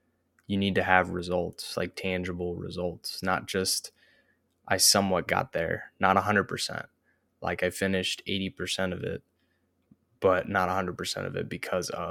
you need to have results like tangible results not just i somewhat got there not 100% like I finished 80% of it but not 100% of it because